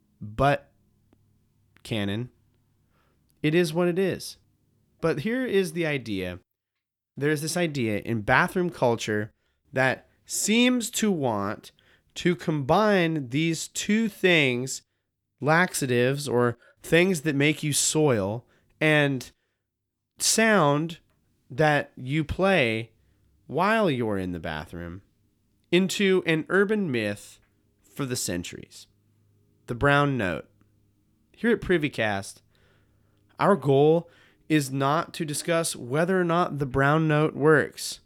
butt cannon. It is what it is. But here is the idea. There's this idea in bathroom culture that seems to want to combine these two things laxatives or things that make you soil and sound that you play while you're in the bathroom into an urban myth for the centuries the brown note. Here at Privycast, our goal is not to discuss whether or not the brown note works.